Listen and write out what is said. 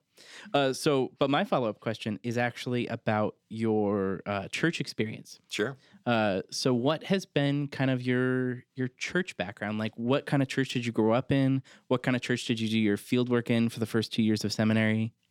Uh, so, but my follow up question is actually about your uh, church experience. Sure. Uh, so, what has been kind of your your church background? Like, what kind of church did you grow up in? What kind of church did you do your field work in for the first two years of seminary?